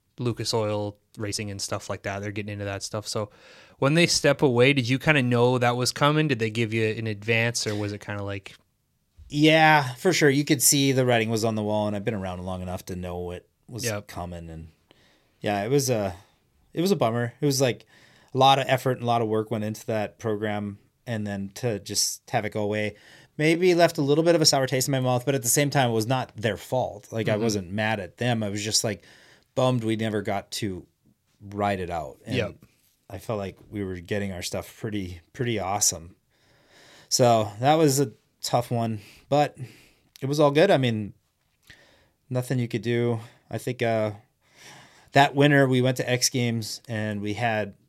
lucas oil racing and stuff like that they're getting into that stuff so when they step away did you kind of know that was coming did they give you an advance or was it kind of like yeah for sure you could see the writing was on the wall and i've been around long enough to know what was yep. coming and yeah it was a it was a bummer it was like a lot of effort and a lot of work went into that program and then to just have it go away Maybe left a little bit of a sour taste in my mouth, but at the same time it was not their fault. Like mm-hmm. I wasn't mad at them. I was just like bummed we never got to ride it out. And yep. I felt like we were getting our stuff pretty pretty awesome. So that was a tough one. But it was all good. I mean, nothing you could do. I think uh, that winter we went to X Games and we had